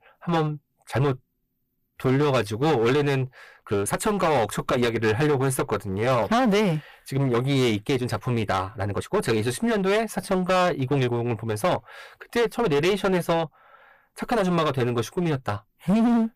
한번 잘못 돌려가지고, 원래는 그 사천가와 억척가 이야기를 하려고 했었거든요. 아, 네. 지금 여기에 있게 해준 작품이다라는 것이고, 제가 2010년도에 사천가 2010을 보면서, 그때 처음에 내레이션에서 착한 아줌마가 되는 것이 꿈이었다.